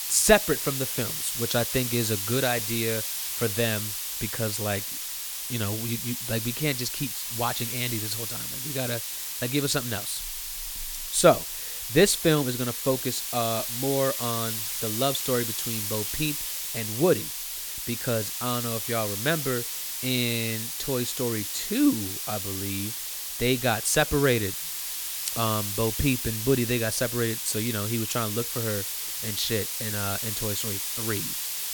separate from the films, which I think is a good idea for them because like, you know, we, you, like we can't just keep watching Andy this whole time. like we gotta like give us something else. So this film is gonna focus uh, more on the love story between Bo Peep and Woody because I don't know if y'all remember in Toy Story 2, I believe, they got separated. Um, Bo Peep and Booty, they got separated. So, you know, he was trying to look for her and shit in uh, in Toy Story 3.